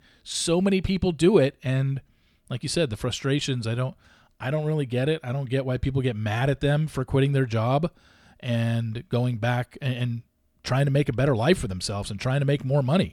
so many people do it, and like you said, the frustrations. I don't, I don't really get it. I don't get why people get mad at them for quitting their job and going back and trying to make a better life for themselves and trying to make more money.